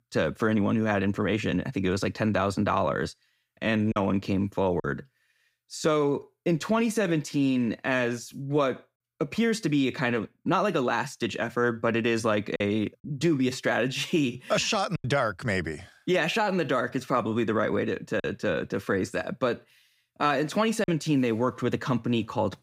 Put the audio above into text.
to for anyone who had information. I think it was like ten thousand dollars, and no one came forward. So in 2017, as what. Appears to be a kind of not like a last ditch effort, but it is like a dubious strategy. A shot in the dark, maybe. Yeah, a shot in the dark is probably the right way to, to, to, to phrase that. But uh, in 2017, they worked with a company called